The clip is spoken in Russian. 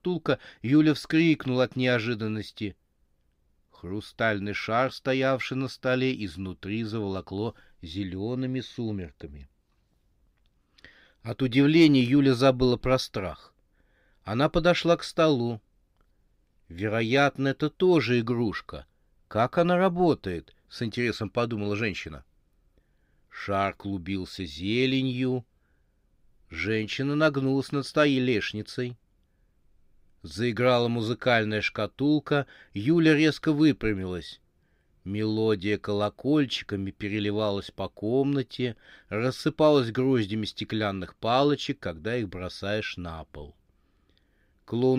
Юля вскрикнула от неожиданности. Хрустальный шар, стоявший на столе, изнутри заволокло зелеными сумерками. От удивления Юля забыла про страх. Она подошла к столу. Вероятно, это тоже игрушка. Как она работает? С интересом подумала женщина. Шар клубился зеленью. Женщина нагнулась над стоей лешницей. Заиграла музыкальная шкатулка, Юля резко выпрямилась. Мелодия колокольчиками переливалась по комнате, рассыпалась гроздями стеклянных палочек, когда их бросаешь на пол.